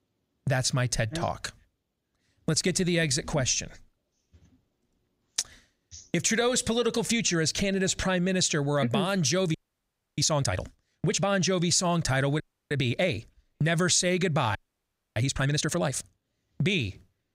That's my TED right. talk. Let's get to the exit question if trudeau's political future as canada's prime minister were a bon jovi song title which bon jovi song title would it be a never say goodbye he's prime minister for life b